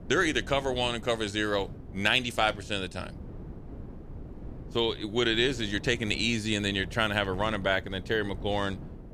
they're either cover one and cover zero 95% of the time so what it is is you're taking the easy and then you're trying to have a running back and then Terry McLaurin